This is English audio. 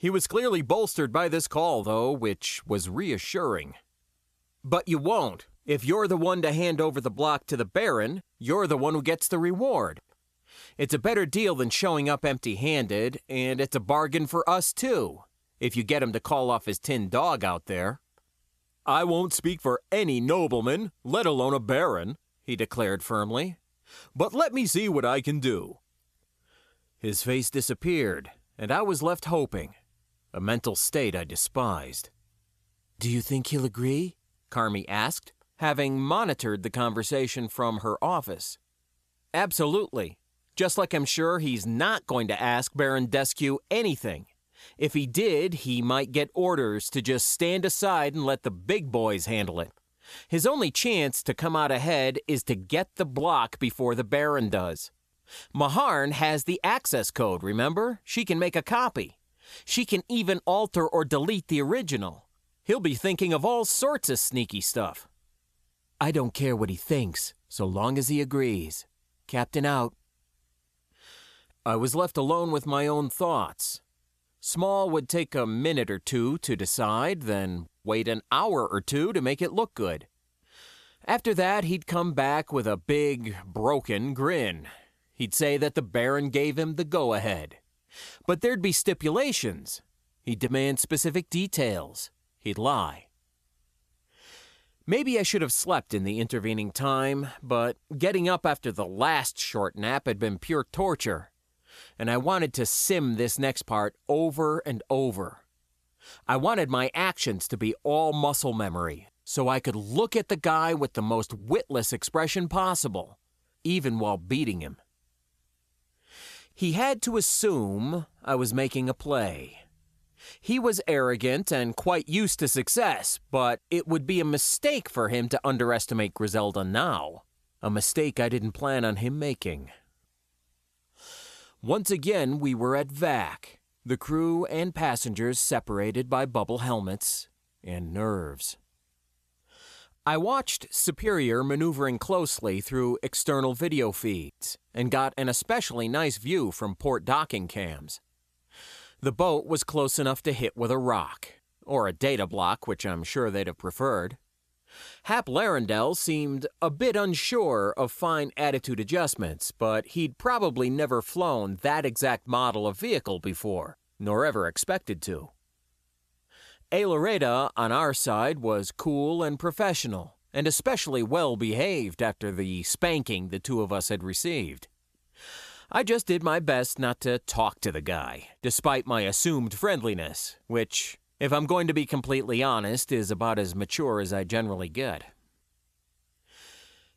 He was clearly bolstered by this call, though, which was reassuring. But you won't. If you're the one to hand over the block to the Baron, you're the one who gets the reward. It's a better deal than showing up empty-handed, and it's a bargain for us, too, if you get him to call off his tin dog out there. I won't speak for any nobleman, let alone a baron, he declared firmly, but let me see what I can do. His face disappeared, and I was left hoping, a mental state I despised. Do you think he'll agree? Carmi asked, having monitored the conversation from her office. Absolutely. Just like I'm sure he's not going to ask Baron Descue anything. If he did, he might get orders to just stand aside and let the big boys handle it. His only chance to come out ahead is to get the block before the Baron does. Maharn has the access code, remember? She can make a copy. She can even alter or delete the original. He'll be thinking of all sorts of sneaky stuff. I don't care what he thinks, so long as he agrees. Captain out. I was left alone with my own thoughts. Small would take a minute or two to decide, then wait an hour or two to make it look good. After that, he'd come back with a big, broken grin. He'd say that the Baron gave him the go ahead. But there'd be stipulations. He'd demand specific details. He'd lie. Maybe I should have slept in the intervening time, but getting up after the last short nap had been pure torture. And I wanted to sim this next part over and over. I wanted my actions to be all muscle memory, so I could look at the guy with the most witless expression possible, even while beating him. He had to assume I was making a play. He was arrogant and quite used to success, but it would be a mistake for him to underestimate Griselda now, a mistake I didn't plan on him making. Once again, we were at VAC, the crew and passengers separated by bubble helmets and nerves. I watched Superior maneuvering closely through external video feeds and got an especially nice view from port docking cams. The boat was close enough to hit with a rock, or a data block, which I'm sure they'd have preferred hap larendel seemed a bit unsure of fine attitude adjustments but he'd probably never flown that exact model of vehicle before nor ever expected to. a Lareda on our side was cool and professional and especially well behaved after the spanking the two of us had received i just did my best not to talk to the guy despite my assumed friendliness which. If I'm going to be completely honest, is about as mature as I generally get.